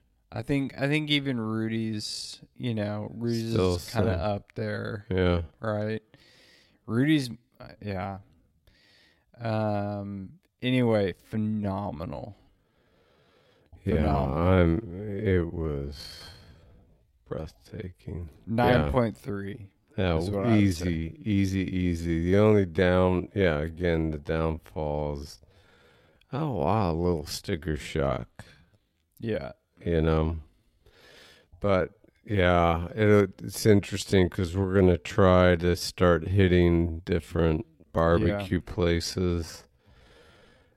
i think I think even Rudy's you know Rudy's is kind of so. up there, yeah, right, Rudy's yeah, um anyway, phenomenal, yeah, phenomenal. I'm, it was. Breathtaking, nine point three. Yeah. Yeah, easy, easy, easy. The only down, yeah. Again, the downfall is, oh wow, a little sticker shock. Yeah, you know. But yeah, it, it's interesting because we're going to try to start hitting different barbecue yeah. places.